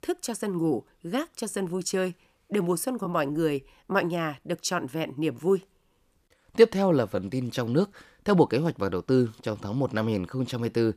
thức cho dân ngủ, gác cho dân vui chơi, để mùa xuân của mọi người, mọi nhà được trọn vẹn niềm vui. Tiếp theo là phần tin trong nước. Theo Bộ Kế hoạch và Đầu tư, trong tháng 1 năm 2024,